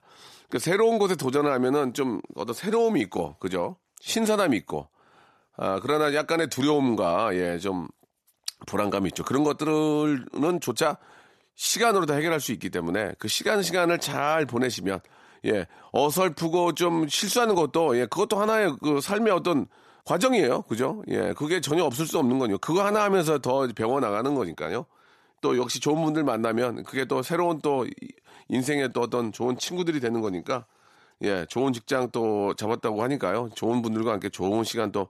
새로운 곳에 도전을 하면은 좀 어떤 새로움이 있고, 그죠? 신선함이 있고, 아, 그러나 약간의 두려움과, 예, 좀, 불안감이 있죠. 그런 것들은 조차 시간으로다 해결할 수 있기 때문에 그 시간, 시간을 잘 보내시면, 예, 어설프고 좀 실수하는 것도, 예, 그것도 하나의 그 삶의 어떤 과정이에요. 그죠? 예, 그게 전혀 없을 수 없는 거니요. 그거 하나 하면서 더 배워나가는 거니까요. 또 역시 좋은 분들 만나면 그게 또 새로운 또, 인생에 또 어떤 좋은 친구들이 되는 거니까 예 좋은 직장 또 잡았다고 하니까요 좋은 분들과 함께 좋은 시간 또